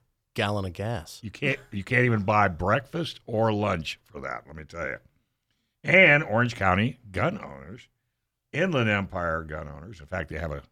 gallon of gas you can't you can't even buy breakfast or lunch for that let me tell you and orange county gun owners inland empire gun owners in fact they have a